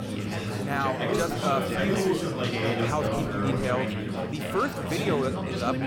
Now, just a few little housekeeping details. The first video is up